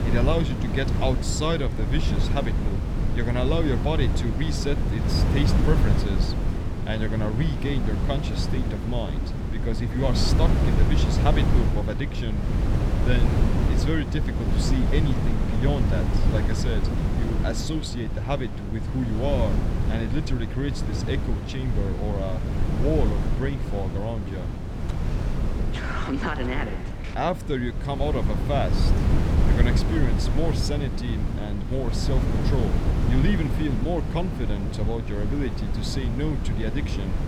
it allows you to get outside of the vicious habit loop. You're going to allow your body to reset its taste preferences and you're going to regain your conscious state of mind. Because if you are stuck in the vicious habit loop of addiction, then it's very difficult to see anything beyond that. Like I said, you associate the habit with who you are and it literally creates this echo chamber or a Wall of brain fog around you. I'm not an addict. After you come out of a fast, you're gonna experience more sanity and more self control. You'll even feel more confident about your ability to say no to the addiction